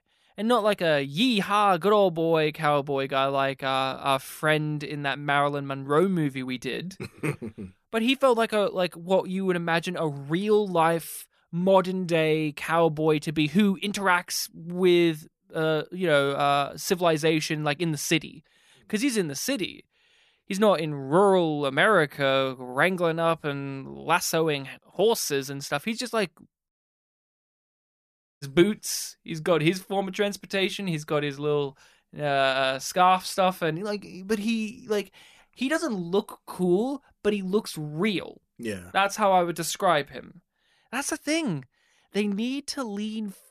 and not like a yeehaw good old boy cowboy guy like our, our friend in that marilyn monroe movie we did But he felt like a like what you would imagine a real life modern day cowboy to be, who interacts with uh, you know uh, civilization like in the city, because he's in the city. He's not in rural America wrangling up and lassoing horses and stuff. He's just like his boots. He's got his form of transportation. He's got his little uh, scarf stuff and like. But he like. He doesn't look cool, but he looks real. Yeah, that's how I would describe him. That's the thing; they need to lean